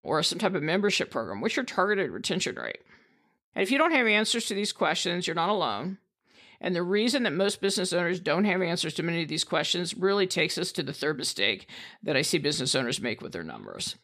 or some type of membership program, what's your targeted retention rate? And if you don't have answers to these questions, you're not alone. And the reason that most business owners don't have answers to many of these questions really takes us to the third mistake that I see business owners make with their numbers.